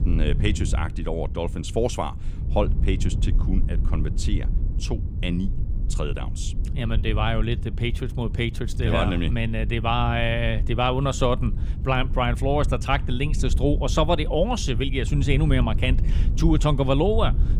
øh, Patriots-agtigt over Dolphins forsvar. Holdt Patriots til kun at konvertere 2 af 9 tredje downs. Jamen, det var jo lidt det Patriots mod Patriots, det, det var der. Men uh, det, var, uh, det var under sådan Brian Flores, der trak længste stro, og så var det også, hvilket jeg synes er endnu mere markant, Tua Tonga